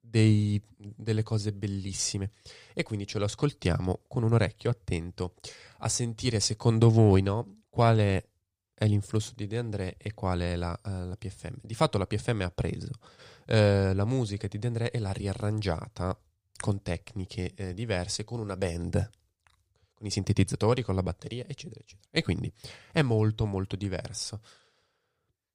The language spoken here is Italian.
Dei, delle cose bellissime e quindi ce lo ascoltiamo con un orecchio attento a sentire, secondo voi, no, quale è l'influsso di De André e quale è la, la PFM. Di fatto, la PFM ha preso eh, la musica di De André e l'ha riarrangiata con tecniche eh, diverse, con una band, con i sintetizzatori, con la batteria, eccetera eccetera. E quindi è molto, molto diverso.